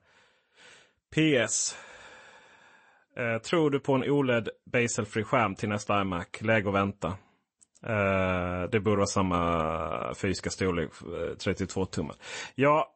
PS. Eh, tror du på en oled basel-fri skärm till nästa iMac? Lägg och vänta. Eh, det borde vara samma fysiska storlek. 32 tummar. Ja,